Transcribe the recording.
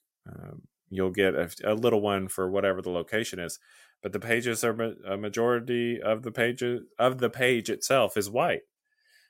Um, you'll get a, a little one for whatever the location is, but the pages are ma- a majority of the pages of the page itself is white.